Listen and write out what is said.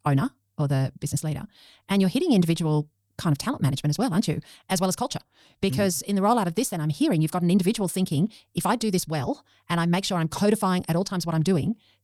owner. Or the business leader. And you're hitting individual kind of talent management as well, aren't you? As well as culture. Because mm-hmm. in the rollout of this, then I'm hearing you've got an individual thinking if I do this well and I make sure I'm codifying at all times what I'm doing,